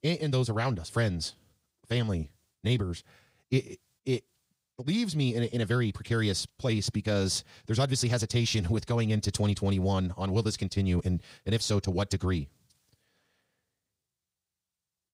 and, and those around us friends family, neighbors, it, it it leaves me in a in a very precarious place because there's obviously hesitation with going into twenty twenty-one on will this continue and, and if so to what degree?